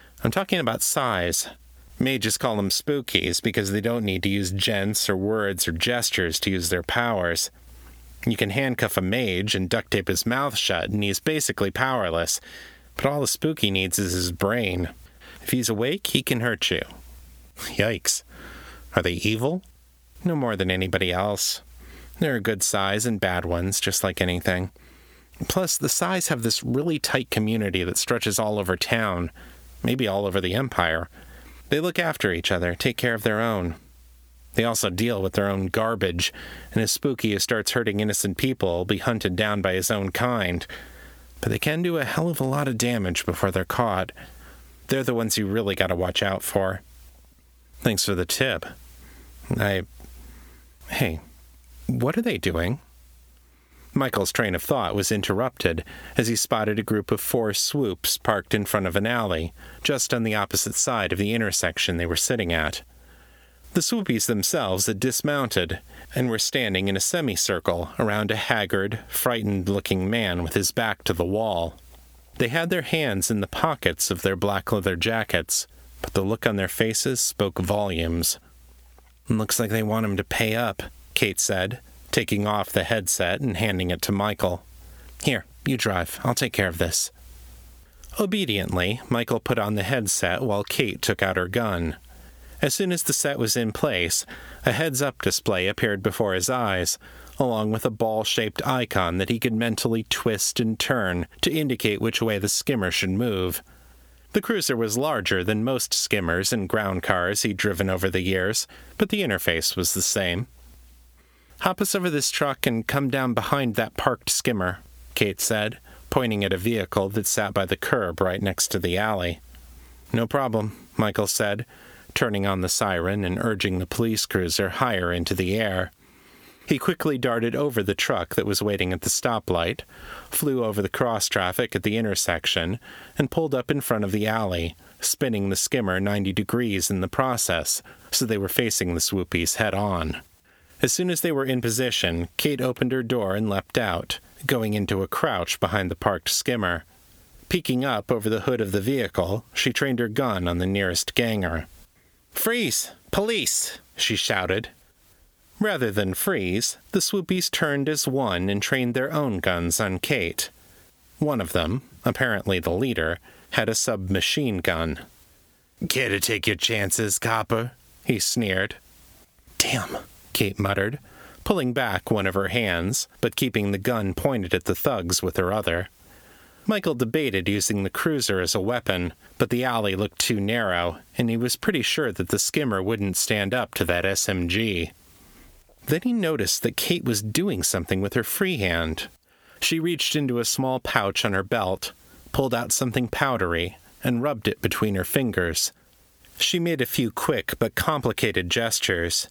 I'm talking about size. Mages call them spookies because they don't need to use gents or words or gestures to use their powers. You can handcuff a mage and duct tape his mouth shut, and he's basically powerless. But all a spooky needs is his brain. If he's awake, he can hurt you. Yikes! Are they evil? No more than anybody else. There are good size and bad ones, just like anything. Plus, the size have this really tight community that stretches all over town, maybe all over the empire. They look after each other, take care of their own. They also deal with their own garbage. And as spooky as starts hurting innocent people, he'll be hunted down by his own kind. But they can do a hell of a lot of damage before they're caught. They're the ones you really got to watch out for. Thanks for the tip. I. Hey, what are they doing? Michael's train of thought was interrupted as he spotted a group of four swoops parked in front of an alley just on the opposite side of the intersection they were sitting at. The swoopies themselves had dismounted and were standing in a semicircle around a haggard, frightened looking man with his back to the wall. They had their hands in the pockets of their black leather jackets. But the look on their faces spoke volumes. Looks like they want him to pay up, Kate said, taking off the headset and handing it to Michael. Here, you drive. I'll take care of this. Obediently, Michael put on the headset while Kate took out her gun. As soon as the set was in place, a heads-up display appeared before his eyes, along with a ball-shaped icon that he could mentally twist and turn to indicate which way the skimmer should move the cruiser was larger than most skimmers and ground cars he'd driven over the years but the interface was the same. hop us over this truck and come down behind that parked skimmer kate said pointing at a vehicle that sat by the curb right next to the alley no problem michael said turning on the siren and urging the police cruiser higher into the air he quickly darted over the truck that was waiting at the stoplight flew over the cross traffic at the intersection. And pulled up in front of the alley, spinning the skimmer ninety degrees in the process, so they were facing the swoopies head on. As soon as they were in position, Kate opened her door and leapt out, going into a crouch behind the parked skimmer. Peeking up over the hood of the vehicle, she trained her gun on the nearest ganger. Freeze! Police! she shouted. Rather than freeze, the swoopies turned as one and trained their own guns on Kate. One of them, Apparently, the leader had a submachine gun. Get to take your chances, copper? he sneered. Damn, Kate muttered, pulling back one of her hands but keeping the gun pointed at the thugs with her other. Michael debated using the cruiser as a weapon, but the alley looked too narrow, and he was pretty sure that the skimmer wouldn't stand up to that SMG. Then he noticed that Kate was doing something with her free hand. She reached into a small pouch on her belt, pulled out something powdery, and rubbed it between her fingers. She made a few quick but complicated gestures,